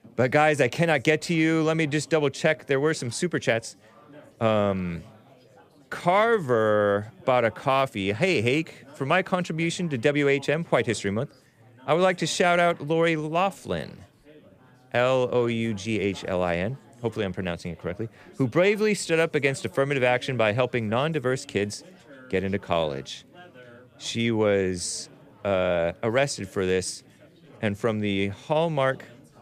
but guys, i cannot get to you. let me just double check. there were some super chats. Um Carver bought a coffee. Hey, Hake, for my contribution to WHM White History Month, I would like to shout out Lori Laughlin. L-O-U-G-H-L-I-N. Hopefully I'm pronouncing it correctly. Who bravely stood up against affirmative action by helping non-diverse kids get into college. She was uh arrested for this. And from the Hallmark